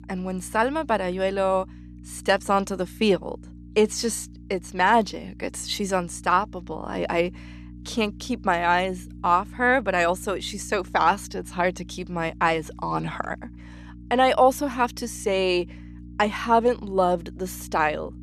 And when Salma Parayuelo steps onto the field, it's just, it's magic. It's She's unstoppable. I, I can't keep my eyes off her, but I also, she's so fast, it's hard to keep my eyes on her. And I also have to say, I haven't loved the style